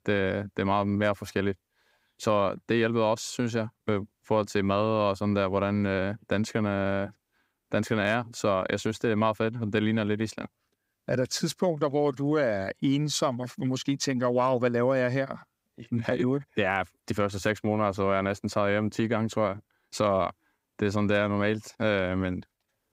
det, det er meget mere forskelligt. Så det hjælper også, synes jeg, i forhold til mad og sådan der, hvordan danskerne, danskerne, er. Så jeg synes, det er meget fedt, og det ligner lidt Island. Er der tidspunkter, hvor du er ensom og måske tænker, wow, hvad laver jeg her i den her uge? Ja, de første seks måneder, så jeg er næsten taget hjem ti gange, tror jeg. Så det er sådan, det er normalt. Øh, men